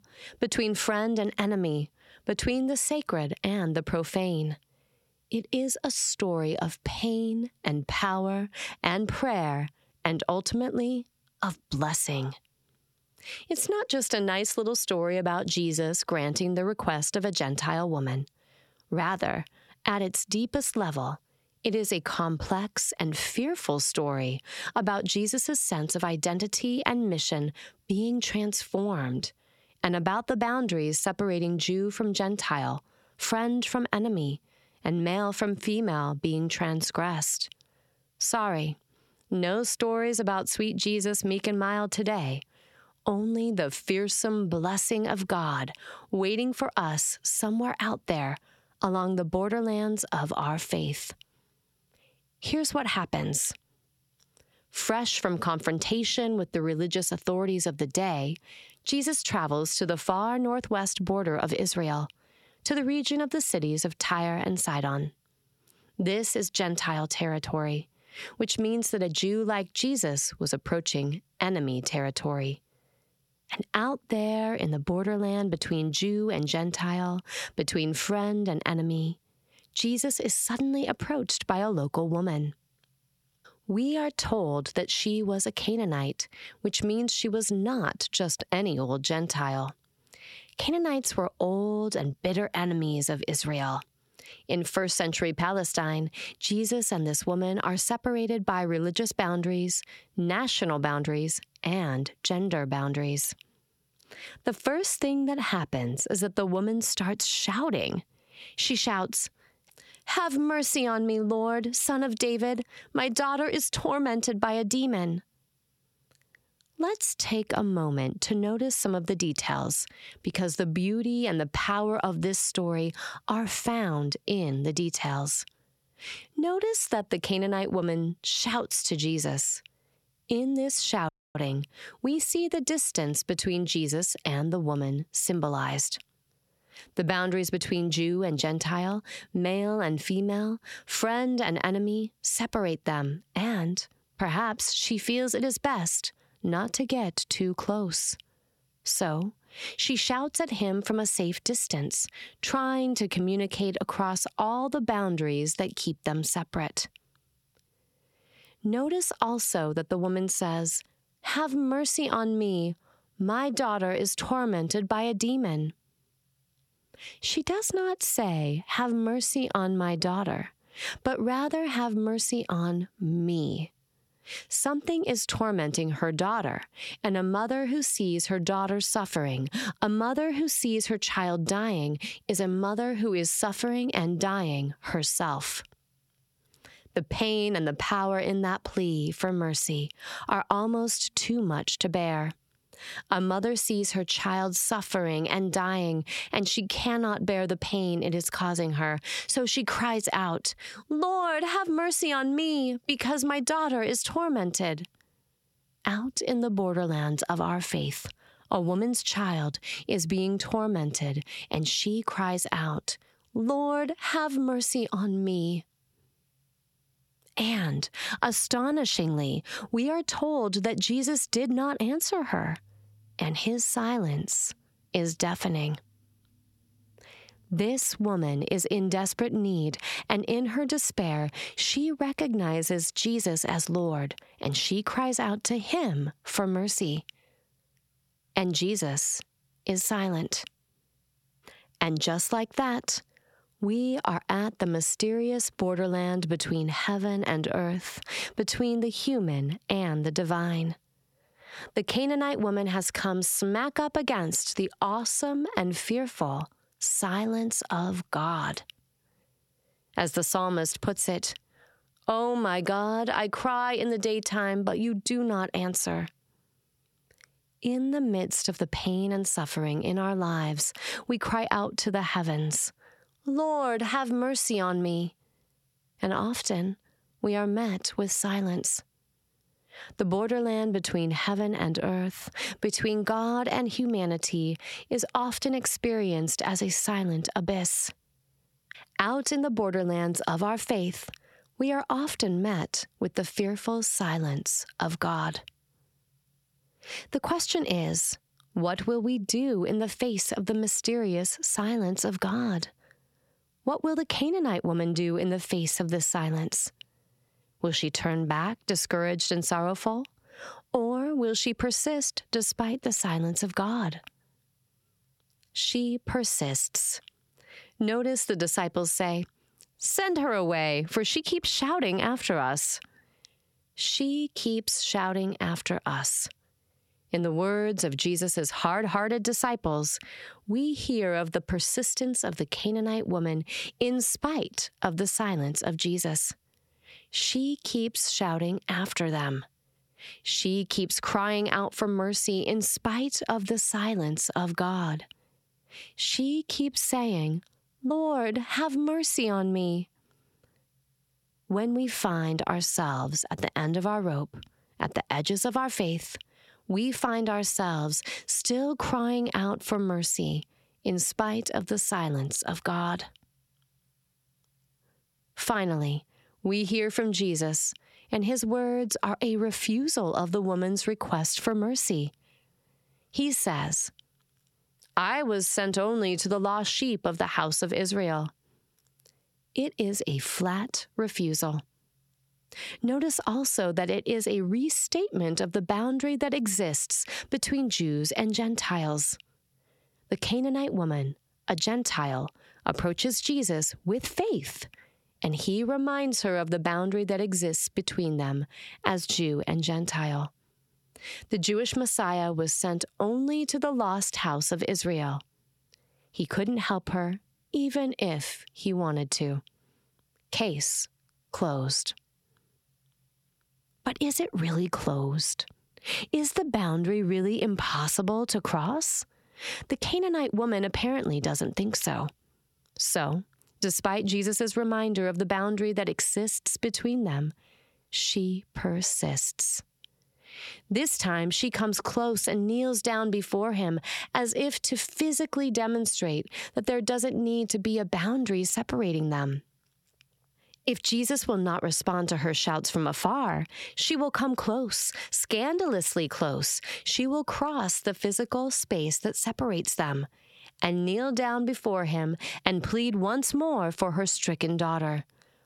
between friend and enemy. Between the sacred and the profane, it is a story of pain and power and prayer and ultimately of blessing. It's not just a nice little story about Jesus granting the request of a Gentile woman. Rather, at its deepest level, it is a complex and fearful story about Jesus' sense of identity and mission being transformed. And about the boundaries separating Jew from Gentile, friend from enemy, and male from female being transgressed. Sorry, no stories about sweet Jesus, meek and mild, today. Only the fearsome blessing of God waiting for us somewhere out there along the borderlands of our faith. Here's what happens Fresh from confrontation with the religious authorities of the day, Jesus travels to the far northwest border of Israel, to the region of the cities of Tyre and Sidon. This is Gentile territory, which means that a Jew like Jesus was approaching enemy territory. And out there in the borderland between Jew and Gentile, between friend and enemy, Jesus is suddenly approached by a local woman. We are told that she was a Canaanite, which means she was not just any old Gentile. Canaanites were old and bitter enemies of Israel. In first century Palestine, Jesus and this woman are separated by religious boundaries, national boundaries, and gender boundaries. The first thing that happens is that the woman starts shouting. She shouts, Have mercy on me, Lord, son of David! My daughter is tormented by a demon. Let's take a moment to notice some of the details because the beauty and the power of this story are found in the details. Notice that the Canaanite woman shouts to Jesus. In this shouting, we see the distance between Jesus and the woman symbolized. The boundaries between Jew and Gentile, male and female, friend and enemy, separate them, and perhaps she feels it is best not to get too close. So she shouts at him from a safe distance, trying to communicate across all the boundaries that keep them separate. Notice also that the woman says, Have mercy on me. My daughter is tormented by a demon. She does not say, Have mercy on my daughter, but rather have mercy on me. Something is tormenting her daughter, and a mother who sees her daughter suffering, a mother who sees her child dying, is a mother who is suffering and dying herself. The pain and the power in that plea for mercy are almost too much to bear. A mother sees her child suffering and dying, and she cannot bear the pain it is causing her, so she cries out, Lord, have mercy on me, because my daughter is tormented. Out in the borderlands of our faith, a woman's child is being tormented, and she cries out, Lord, have mercy on me. And, astonishingly, we are told that Jesus did not answer her. And his silence is deafening. This woman is in desperate need, and in her despair, she recognizes Jesus as Lord and she cries out to him for mercy. And Jesus is silent. And just like that, we are at the mysterious borderland between heaven and earth, between the human and the divine the canaanite woman has come smack up against the awesome and fearful silence of god. as the psalmist puts it, "o oh my god, i cry in the daytime, but you do not answer." in the midst of the pain and suffering in our lives we cry out to the heavens, "lord, have mercy on me," and often we are met with silence. The borderland between heaven and earth, between God and humanity, is often experienced as a silent abyss. Out in the borderlands of our faith, we are often met with the fearful silence of God. The question is what will we do in the face of the mysterious silence of God? What will the Canaanite woman do in the face of this silence? Will she turn back discouraged and sorrowful? Or will she persist despite the silence of God? She persists. Notice the disciples say, Send her away, for she keeps shouting after us. She keeps shouting after us. In the words of Jesus' hard hearted disciples, we hear of the persistence of the Canaanite woman in spite of the silence of Jesus. She keeps shouting after them. She keeps crying out for mercy in spite of the silence of God. She keeps saying, Lord, have mercy on me. When we find ourselves at the end of our rope, at the edges of our faith, we find ourselves still crying out for mercy in spite of the silence of God. Finally, we hear from Jesus, and his words are a refusal of the woman's request for mercy. He says, I was sent only to the lost sheep of the house of Israel. It is a flat refusal. Notice also that it is a restatement of the boundary that exists between Jews and Gentiles. The Canaanite woman, a Gentile, approaches Jesus with faith. And he reminds her of the boundary that exists between them as Jew and Gentile. The Jewish Messiah was sent only to the lost house of Israel. He couldn't help her, even if he wanted to. Case closed. But is it really closed? Is the boundary really impossible to cross? The Canaanite woman apparently doesn't think so. So, Despite Jesus' reminder of the boundary that exists between them, she persists. This time she comes close and kneels down before him as if to physically demonstrate that there doesn't need to be a boundary separating them. If Jesus will not respond to her shouts from afar, she will come close, scandalously close. She will cross the physical space that separates them. And kneel down before him and plead once more for her stricken daughter.